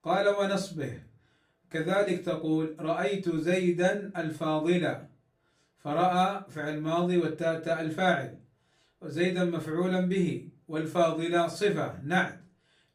قال ونصبه كذلك تقول رأيت زيدا الفاضلة فرأى فعل ماضي والتاء الفاعل، وزيدًا مفعولًا به، والفاضلة صفة نعت